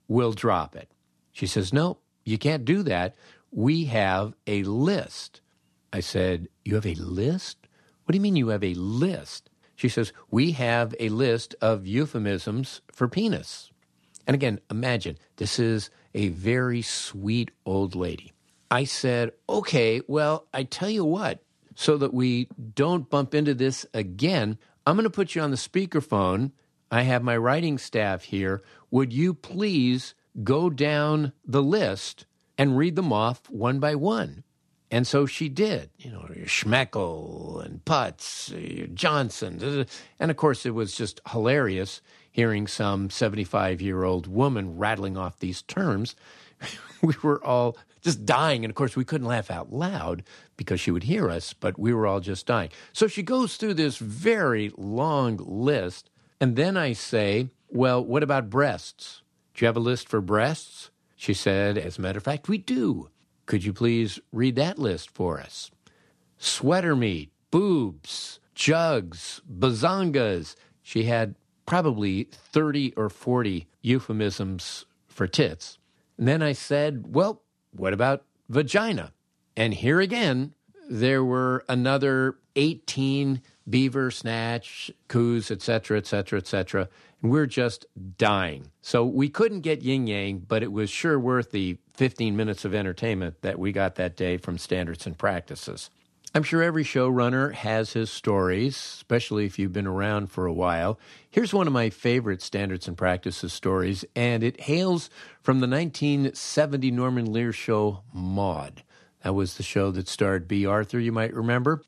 we'll drop it. She says, No, you can't do that. We have a list. I said, You have a list? What do you mean you have a list? She says, We have a list of euphemisms for penis. And again, imagine this is a very sweet old lady. I said, Okay, well, I tell you what, so that we don't bump into this again, I'm going to put you on the speakerphone. I have my writing staff here. Would you please go down the list? And read them off one by one. And so she did, you know, Schmeckle and Putz, Johnson. And of course, it was just hilarious hearing some 75 year old woman rattling off these terms. we were all just dying. And of course, we couldn't laugh out loud because she would hear us, but we were all just dying. So she goes through this very long list. And then I say, well, what about breasts? Do you have a list for breasts? She said, as a matter of fact, we do. Could you please read that list for us? Sweater meat, boobs, jugs, bazongas. She had probably 30 or 40 euphemisms for tits. And then I said, well, what about vagina? And here again, there were another 18. Beaver, Snatch, coos, etc., cetera, etc, cetera, etc. and we're just dying. So we couldn't get Yin Yang, but it was sure worth the 15 minutes of entertainment that we got that day from standards and practices. I'm sure every showrunner has his stories, especially if you've been around for a while. Here's one of my favorite standards and practices stories, and it hails from the 1970 Norman Lear show Maud. That was the show that starred B. Arthur, you might remember.